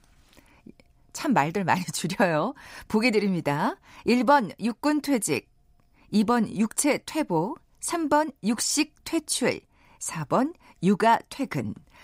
참 말들 많이 줄여요. 보게 드립니다. 1번 육군 퇴직, 2번 육체 퇴보, 3번 육식 퇴출, 4번 육아 퇴근.